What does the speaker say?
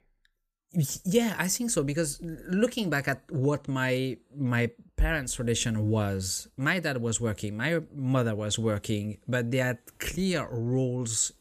yeah I think so because looking back at what my my parents' relation was, my dad was working my mother was working, but they had clear rules